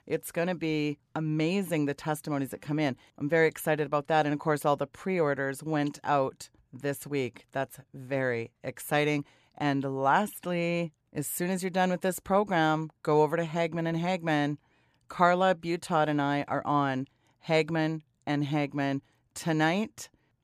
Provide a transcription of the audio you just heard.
It's going to be amazing the testimonies that come in. I'm very excited about that. And of course, all the pre orders went out. This week. That's very exciting. And lastly, as soon as you're done with this program, go over to Hagman and Hagman. Carla Butot and I are on Hagman and Hagman tonight.